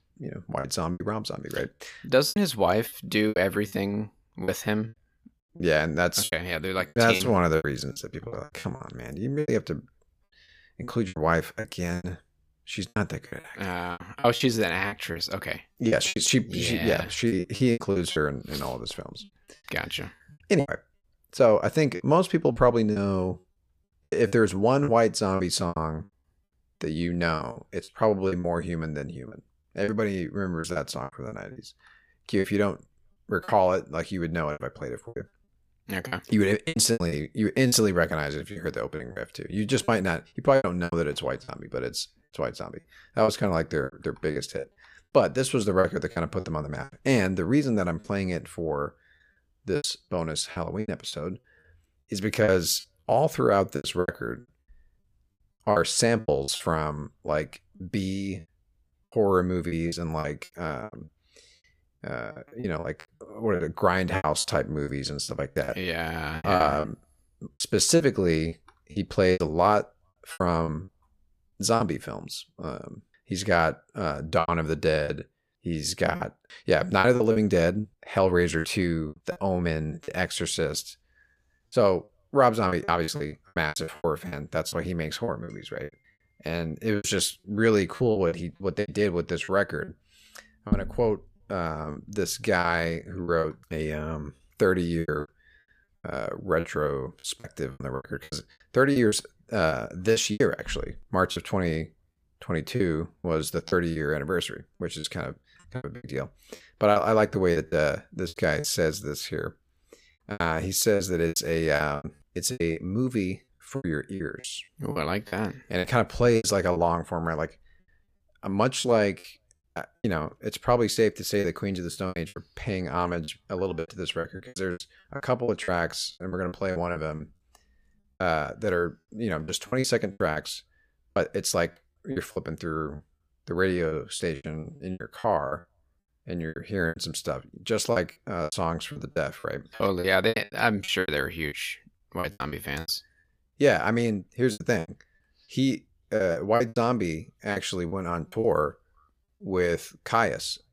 you know white zombie rob zombie right doesn't his wife do everything with him yeah, and that's okay, yeah, they're like a that's team. one of the reasons that people are like, Come on, man, do you really have to include your wife again. She's not that good at acting. Uh, oh, she's an actress. Okay. Yeah, she, she, yeah. she yeah, she he includes her in, in all of his films. Gotcha. Anyway, so I think most people probably know if there's one white zombie song that you know, it's probably more human than human. Everybody remembers that song from the nineties. Q if you don't recall it, like you would know it if I played it for you. Okay. You would instantly you instantly recognize it if you heard the opening riff too. You just might not you probably don't know that it's White Zombie, but it's it's White Zombie. That was kinda of like their their biggest hit. But this was the record that kind of put them on the map. And the reason that I'm playing it for this bonus Halloween episode is because all throughout this record are samples from like B horror movies and like um uh, you know, like what are the Grindhouse type movies and stuff like that? Yeah. yeah. Um, specifically, he plays a lot from zombie films. Um, he's got uh, Dawn of the Dead. He's got yeah, Night of the Living Dead, Hellraiser Two, The Omen, The Exorcist. So Rob Zombie, obviously, a massive horror fan. That's why he makes horror movies, right? And it was just really cool what he what they did with this record. I'm going to quote. Um, this guy who wrote a um, 30 year uh, retrospective on the record because 30 years uh, this year actually March of 2022 was the 30 year anniversary, which is kind of kind of a big deal. But I, I like the way that uh, this guy says this here. Uh, he says that it's a um, it's a movie for your ears. Oh, I like that. And it kind of plays like a long form, right? like a much like. You know, it's probably safe to say the Queens of the Stone Age were paying homage a little bit to this record because there's a couple of tracks, and we're gonna play one of them uh, that are you know just 20 second tracks, but it's like you're flipping through the radio station in your car, and you're hearing some stuff just like uh, songs for the deaf, right? Totally, yeah. They, I'm sure they're huge White Zombie fans. Yeah, I mean, here's the thing: he uh, White Zombie actually went on tour with caius